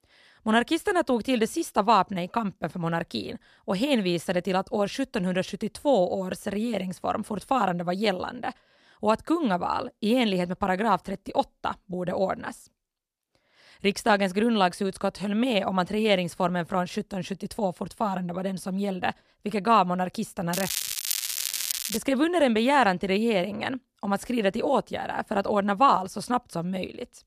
Monarkisterna tog till det sista vapnet i kampen för monarkin och hänvisade till att år 1772 års regeringsform fortfarande var gällande och att kungaval i enlighet med paragraf 38 borde ordnas. Riksdagens grundlagsutskott höll med om att regeringsformen från 1772 fortfarande var den som gällde, vilket gav monarkisterna rätt. Det skrev under en begäran till regeringen om att skriva till åtgärder för att ordna val så snabbt som möjligt.